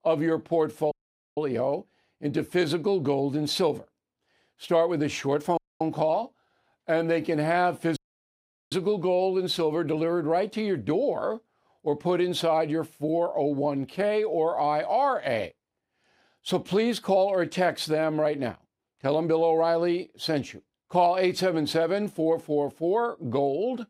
of your portfolio into physical gold and silver. Start with a short phone call, and they can have physical gold and silver delivered right to your door or put inside your 401k or IRA. So please call or text them right now. Tell them Bill O'Reilly sent you. Call 877 444 Gold,